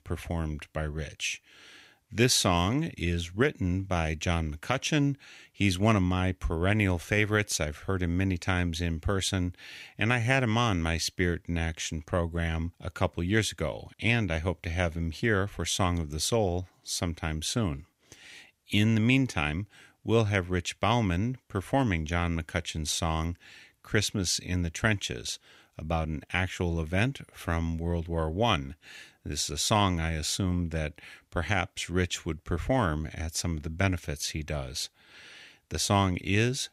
performed by Rich. This song is written by John McCutcheon. He's one of my perennial favorites. I've heard him many times in person, and I had him on my Spirit in Action program a couple years ago, and I hope to have him here for Song of the Soul sometime soon. In the meantime, We'll have Rich Bauman performing John McCutcheon's song, Christmas in the Trenches, about an actual event from World War I. This is a song I assume that perhaps Rich would perform at some of the benefits he does. The song is